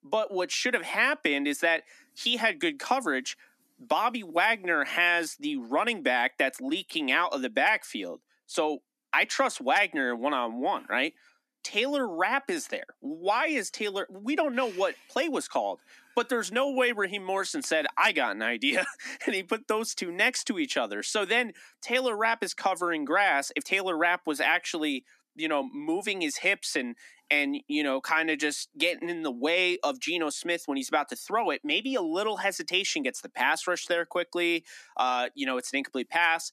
But what should have happened is that he had good coverage. Bobby Wagner has the running back that's leaking out of the backfield. So I trust Wagner one on one, right? Taylor Rapp is there. Why is Taylor? We don't know what play was called, but there's no way Raheem Morrison said, I got an idea. And he put those two next to each other. So then Taylor Rapp is covering grass. If Taylor Rapp was actually you know moving his hips and and you know kind of just getting in the way of gino smith when he's about to throw it maybe a little hesitation gets the pass rush there quickly uh you know it's an incomplete pass